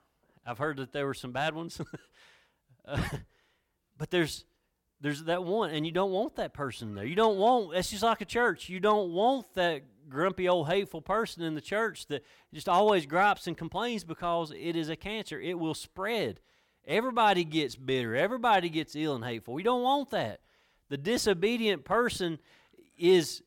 I've heard that there were some bad ones. uh, but there's there's that one and you don't want that person there. You don't want it's just like a church. You don't want that grumpy old hateful person in the church that just always gripes and complains because it is a cancer. It will spread. Everybody gets bitter, everybody gets ill and hateful. We don't want that. The disobedient person is